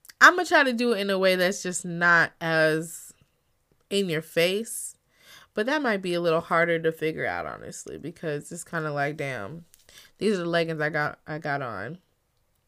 I'm gonna try to do it in a way that's just not as in your face. But that might be a little harder to figure out, honestly. Because it's kinda like, damn, these are the leggings I got I got on.